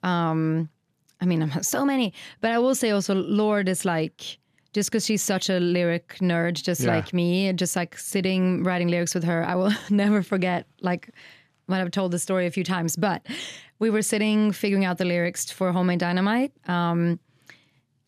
um, I mean, I'm so many, but I will say also Lord is like, just cause she's such a lyric nerd, just yeah. like me, and just like sitting writing lyrics with her, I will never forget like I've told the story a few times, but we were sitting figuring out the lyrics for Homemade Dynamite, um,